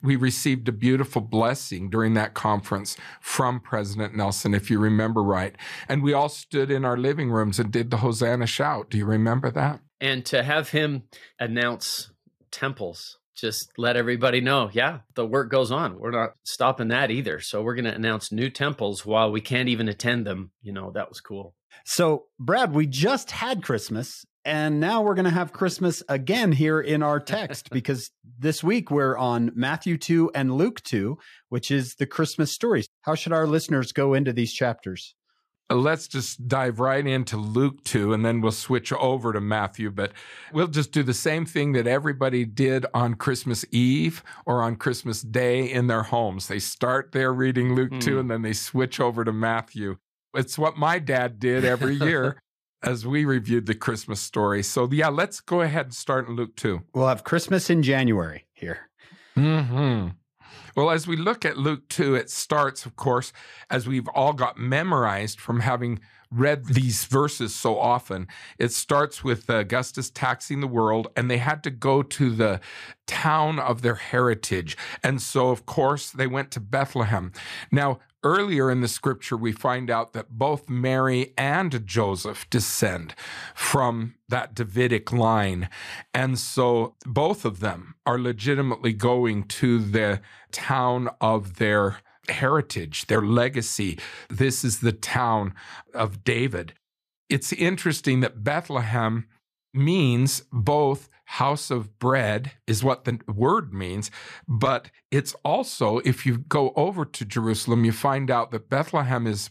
We received a beautiful blessing during that conference from President Nelson, if you remember right. And we all stood in our living rooms and did the Hosanna shout. Do you remember that? And to have him announce temples. Just let everybody know, yeah, the work goes on. We're not stopping that either. So, we're going to announce new temples while we can't even attend them. You know, that was cool. So, Brad, we just had Christmas and now we're going to have Christmas again here in our text because this week we're on Matthew 2 and Luke 2, which is the Christmas stories. How should our listeners go into these chapters? Let's just dive right into Luke 2 and then we'll switch over to Matthew. But we'll just do the same thing that everybody did on Christmas Eve or on Christmas Day in their homes. They start there reading Luke mm-hmm. 2 and then they switch over to Matthew. It's what my dad did every year as we reviewed the Christmas story. So, yeah, let's go ahead and start in Luke 2. We'll have Christmas in January here. Mm hmm. Well, as we look at Luke 2, it starts, of course, as we've all got memorized from having read these verses so often. It starts with Augustus taxing the world, and they had to go to the town of their heritage. And so, of course, they went to Bethlehem. Now, Earlier in the scripture, we find out that both Mary and Joseph descend from that Davidic line. And so both of them are legitimately going to the town of their heritage, their legacy. This is the town of David. It's interesting that Bethlehem. Means both house of bread is what the word means, but it's also, if you go over to Jerusalem, you find out that Bethlehem is